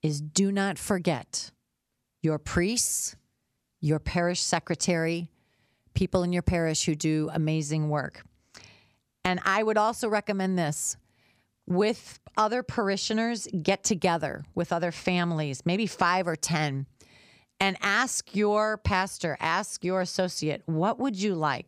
Is do not forget your priests, your parish secretary, people in your parish who do amazing work. And I would also recommend this with other parishioners, get together with other families, maybe five or 10, and ask your pastor, ask your associate, what would you